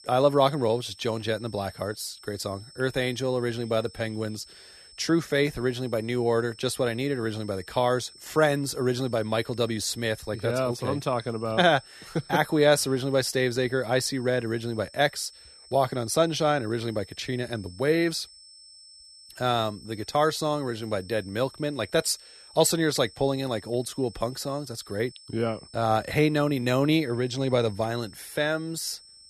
I love rock and roll, which is Joan Jett and the Blackhearts. Great song, Earth Angel, originally by the Penguins. True Faith, originally by New Order. Just what I needed, originally by the Cars. Friends, originally by Michael W. Smith. Like yeah, that's, okay. that's what I'm talking about. acquiesce, originally by Stavesacre. I see red, originally by X walking on sunshine originally by katrina and the waves um, the guitar song originally by dead milkman like that's also near like pulling in like old school punk songs that's great yeah uh, hey noni noni originally by the violent femmes